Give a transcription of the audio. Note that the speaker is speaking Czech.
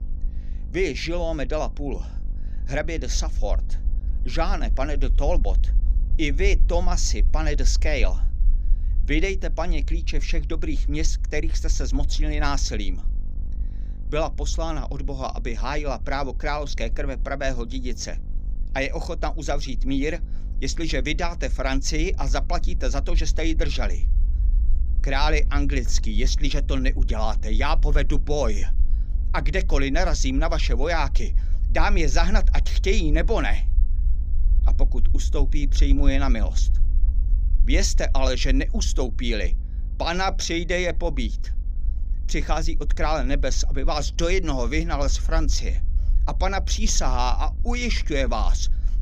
vy žiloume de la Poule, hrabě de Safford, žáne pane de Talbot, i vy Tomasy pane de Scale, vydejte paně klíče všech dobrých měst, kterých jste se zmocnili násilím byla poslána od Boha, aby hájila právo královské krve pravého dědice. A je ochotna uzavřít mír, jestliže vydáte Francii a zaplatíte za to, že jste ji drželi. Králi anglický, jestliže to neuděláte, já povedu boj. A kdekoliv narazím na vaše vojáky, dám je zahnat, ať chtějí nebo ne. A pokud ustoupí, přijmu je na milost. Vězte ale, že neustoupíli. Pana přijde je pobít přichází od krále nebes, aby vás do jednoho vyhnal z Francie. A pana přísahá a ujišťuje vás,